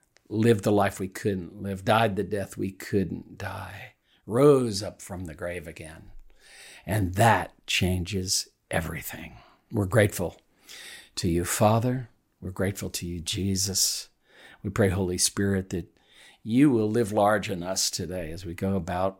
lived the life we couldn't live died the death we couldn't die rose up from the grave again and that changes Everything. We're grateful to you, Father. We're grateful to you, Jesus. We pray, Holy Spirit, that you will live large in us today as we go about